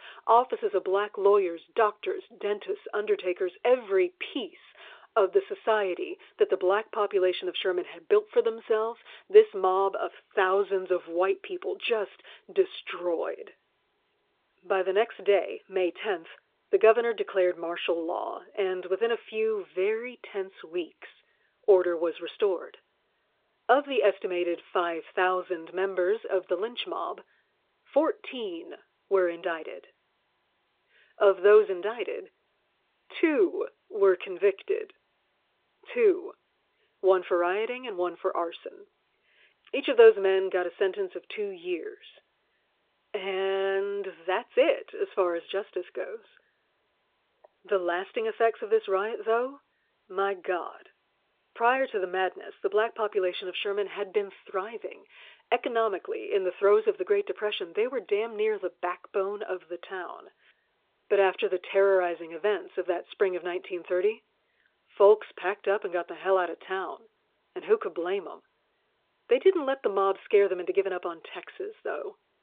offices of black lawyers doctors dentists undertakers every piece of the society that the black population of sherman had built for themselves this mob of thousands of white people just destroyed. by the next day may tenth. The governor declared martial law, and within a few very tense weeks, order was restored. Of the estimated 5,000 members of the lynch mob, 14 were indicted. Of those indicted, two were convicted. Two. One for rioting and one for arson. Each of those men got a sentence of two years. And that's it, as far as justice goes. The lasting effects of this riot, though, my God. Prior to the madness, the black population of Sherman had been thriving. Economically, in the throes of the Great Depression, they were damn near the backbone of the town. But after the terrorizing events of that spring of 1930, folks packed up and got the hell out of town. And who could blame them? They didn't let the mob scare them into giving up on Texas, though.